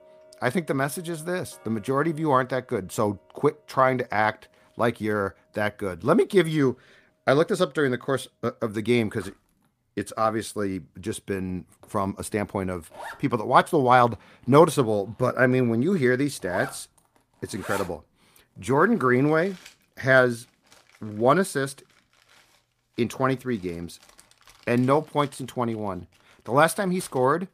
I think the message is this the majority of you aren't that good. So, quit trying to act like you're that good. Let me give you I looked this up during the course of the game because it's obviously just been from a standpoint of people that watch the wild, noticeable. But I mean, when you hear these stats, it's incredible. Jordan Greenway has one assist. In 23 games and no points in 21. The last time he scored